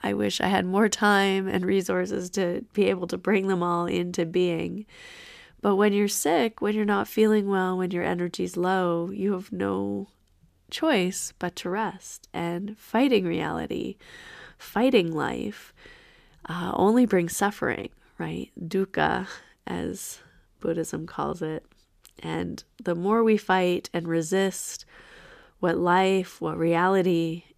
I wish I had more time and resources to be able to bring them all into being. But when you're sick, when you're not feeling well when your energy's low, you have no, Choice but to rest and fighting reality, fighting life uh, only brings suffering, right? Dukkha, as Buddhism calls it. And the more we fight and resist what life, what reality